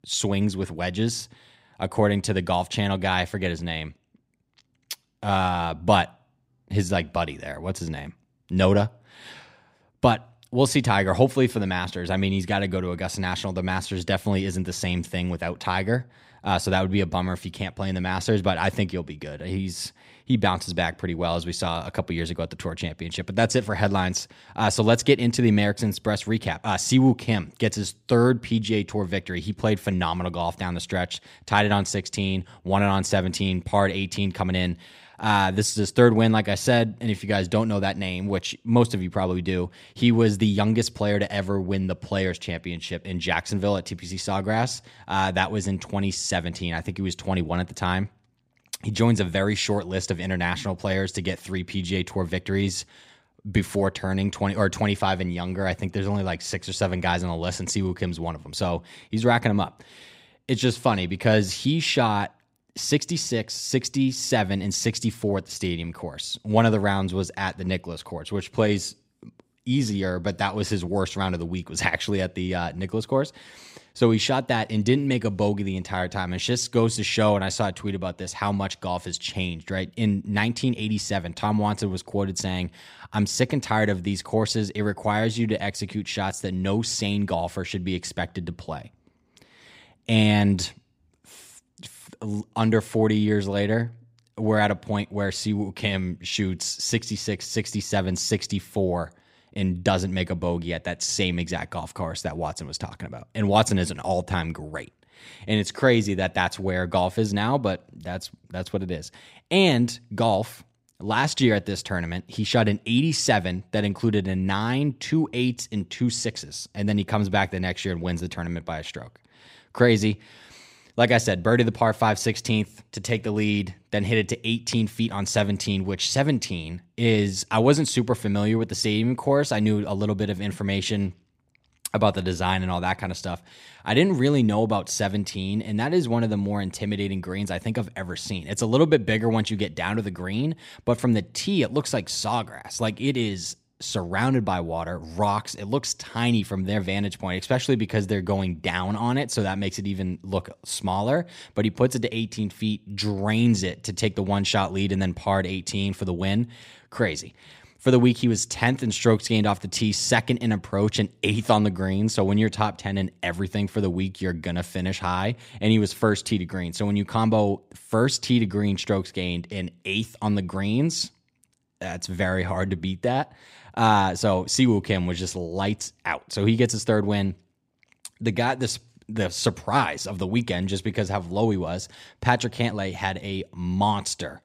swings with wedges, according to the Golf Channel guy. I forget his name. Uh, but his like buddy there, what's his name? Nota. But we'll see Tiger, hopefully, for the Masters. I mean, he's got to go to Augusta National. The Masters definitely isn't the same thing without Tiger. Uh, so that would be a bummer if he can't play in the Masters, but I think he'll be good. He's. He bounces back pretty well, as we saw a couple years ago at the tour championship. But that's it for headlines. Uh, so let's get into the American Express recap. Uh, Siwoo Kim gets his third PGA tour victory. He played phenomenal golf down the stretch, tied it on 16, won it on 17, part 18 coming in. Uh, this is his third win, like I said. And if you guys don't know that name, which most of you probably do, he was the youngest player to ever win the players' championship in Jacksonville at TPC Sawgrass. Uh, that was in 2017. I think he was 21 at the time. He joins a very short list of international players to get three PGA Tour victories before turning 20 or 25 and younger. I think there's only like six or seven guys on the list, and Siwoo Kim's one of them. So he's racking them up. It's just funny because he shot 66, 67, and 64 at the stadium course. One of the rounds was at the Nicholas Courts, which plays easier but that was his worst round of the week was actually at the uh, Nicholas course. So he shot that and didn't make a bogey the entire time. It just goes to show and I saw a tweet about this how much golf has changed, right? In 1987, Tom Watson was quoted saying, "I'm sick and tired of these courses. It requires you to execute shots that no sane golfer should be expected to play." And f- under 40 years later, we're at a point where Siwoo Kim shoots 66, 67, 64. And doesn't make a bogey at that same exact golf course that Watson was talking about. And Watson is an all-time great, and it's crazy that that's where golf is now. But that's that's what it is. And golf, last year at this tournament, he shot an 87 that included a nine, two eights, and two sixes. And then he comes back the next year and wins the tournament by a stroke. Crazy. Like I said, Birdie the Par 5 16th to take the lead, then hit it to 18 feet on 17, which 17 is, I wasn't super familiar with the stadium course. I knew a little bit of information about the design and all that kind of stuff. I didn't really know about 17, and that is one of the more intimidating greens I think I've ever seen. It's a little bit bigger once you get down to the green, but from the tee, it looks like sawgrass. Like it is surrounded by water rocks it looks tiny from their vantage point especially because they're going down on it so that makes it even look smaller but he puts it to 18 feet drains it to take the one shot lead and then part 18 for the win crazy for the week he was 10th in strokes gained off the tee second in approach and eighth on the green so when you're top 10 in everything for the week you're going to finish high and he was first tee to green so when you combo first tee to green strokes gained and eighth on the greens that's very hard to beat that uh, so Siwoo Kim was just lights out. So he gets his third win. The guy, this the surprise of the weekend, just because of how low he was. Patrick Cantlay had a monster